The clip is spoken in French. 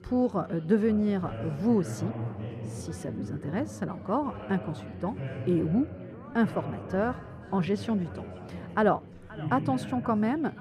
pour devenir vous aussi. Si ça vous intéresse, là encore, un consultant et ou un formateur en gestion du temps. Alors attention quand même,